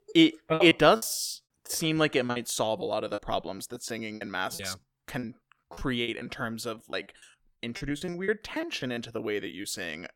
it does seem like it might solve a lot of the problems that singing in masks yeah. can create in terms of like Introducing weird tension into the way that you sing,